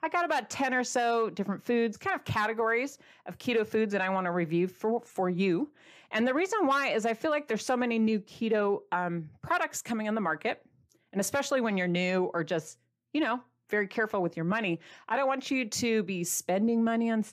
I got about 10 or so different foods, kind of categories of keto foods that I want to review for, for you. And the reason why is I feel like there's so many new keto um, products coming on the market. And especially when you're new or just, you know very careful with your money, I don't want you to be spending money on